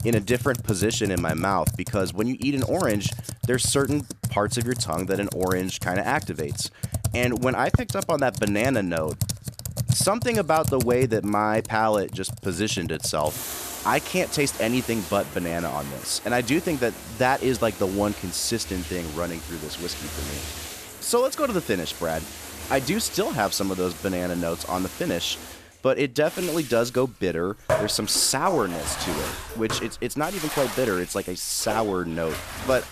in a different position in my mouth because when you eat an orange, there's certain parts of your tongue that an orange kind of activates. And when I picked up on that banana note, something about the way that my palate just positioned itself, I can't taste anything but banana on this. And I do think that that is like the one consistent thing running through this whiskey for me. So let's go to the finish, Brad. I do still have some of those banana notes on the finish. But it definitely does go bitter. There's some sourness to it, which it's it's not even quite bitter. It's like a sour note. But